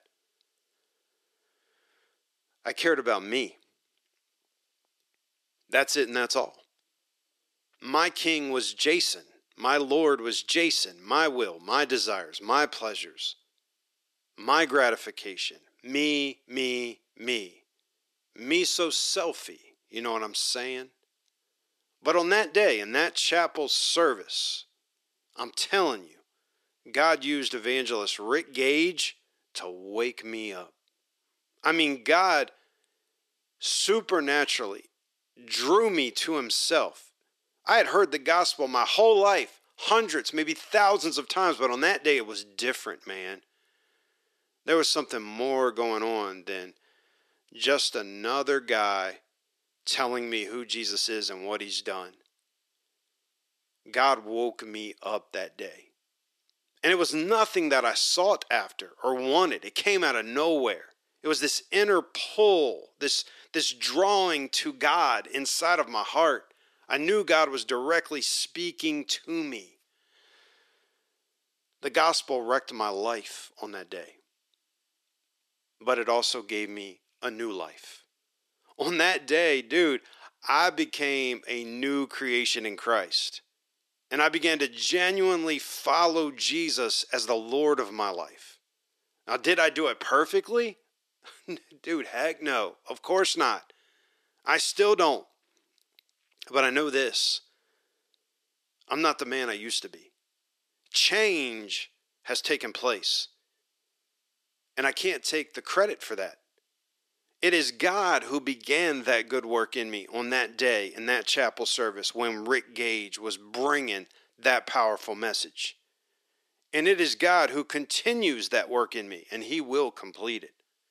i cared about me that's it and that's all my king was jason my lord was jason my will my desires my pleasures my gratification me me me me so selfie, you know what I'm saying? But on that day, in that chapel service, I'm telling you, God used evangelist Rick Gage to wake me up. I mean, God supernaturally drew me to Himself. I had heard the gospel my whole life, hundreds, maybe thousands of times, but on that day, it was different, man. There was something more going on than. Just another guy telling me who Jesus is and what he's done. God woke me up that day. And it was nothing that I sought after or wanted. It came out of nowhere. It was this inner pull, this, this drawing to God inside of my heart. I knew God was directly speaking to me. The gospel wrecked my life on that day. But it also gave me. A new life. On that day, dude, I became a new creation in Christ. And I began to genuinely follow Jesus as the Lord of my life. Now, did I do it perfectly? dude, heck no. Of course not. I still don't. But I know this I'm not the man I used to be. Change has taken place. And I can't take the credit for that. It is God who began that good work in me on that day in that chapel service when Rick Gage was bringing that powerful message. And it is God who continues that work in me and he will complete it.